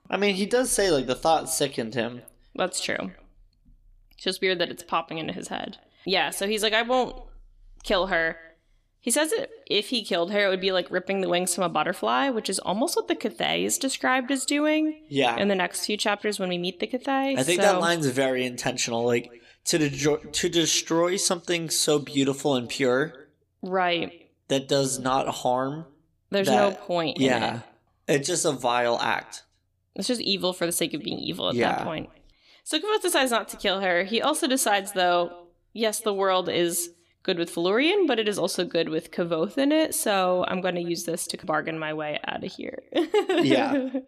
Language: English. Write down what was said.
I mean, he does say like the thought sickened him. That's true. It's just weird that it's popping into his head. Yeah, so he's like, "I won't kill her." He says that if he killed her, it would be like ripping the wings from a butterfly, which is almost what the Cathay is described as doing. Yeah. In the next few chapters, when we meet the Cathay, I think so, that line's very intentional. Like to, de- to destroy something so beautiful and pure, right? That does not harm. There's that, no point. Yeah. In it. It's just a vile act. It's just evil for the sake of being evil at yeah. that point. So Kavoth decides not to kill her. He also decides, though, yes, the world is good with Felurian, but it is also good with Kavoth in it. So I'm going to use this to bargain my way out of here. yeah.